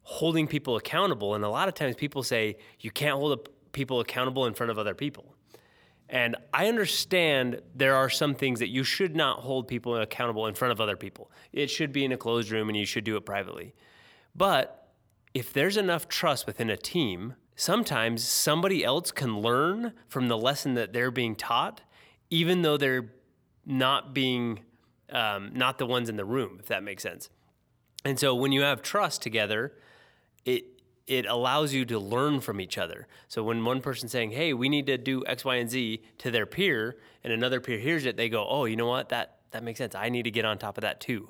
holding people accountable and a lot of times people say you can't hold people accountable in front of other people and i understand there are some things that you should not hold people accountable in front of other people it should be in a closed room and you should do it privately but if there's enough trust within a team sometimes somebody else can learn from the lesson that they're being taught even though they're not being um, not the ones in the room if that makes sense and so when you have trust together, it it allows you to learn from each other. So when one person's saying, "Hey, we need to do X Y and Z" to their peer, and another peer hears it, they go, "Oh, you know what? That that makes sense. I need to get on top of that too."